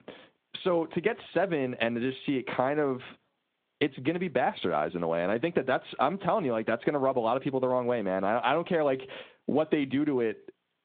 so to get seven and to just see it kind of, it's gonna be bastardized in a way. And I think that that's I'm telling you, like that's gonna rub a lot of people the wrong way, man. I, I don't care like what they do to it.